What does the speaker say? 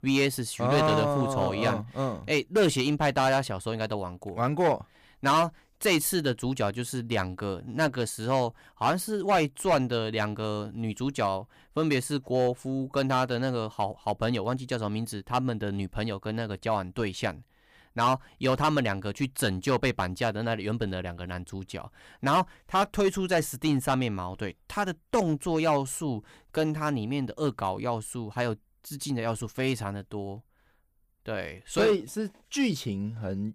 V S 许瑞德的复仇一样。嗯，诶、嗯，热、嗯欸、血硬派大家小时候应该都玩过，玩过。然后。这次的主角就是两个，那个时候好像是外传的两个女主角，分别是郭夫跟他的那个好好朋友，忘记叫什么名字，他们的女朋友跟那个交往对象，然后由他们两个去拯救被绑架的那原本的两个男主角，然后他推出在 Steam 上面，矛盾，他的动作要素跟他里面的恶搞要素，还有致敬的要素非常的多，对，所以,所以是剧情很